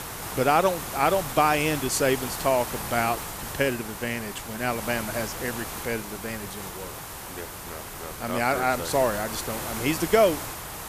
But I don't, I don't buy into Saban's talk about the competitive advantage when Alabama has every competitive advantage in the world. Yeah, no, no. I mean, I, I'm Saban. sorry, I just don't. I mean, he's the goat,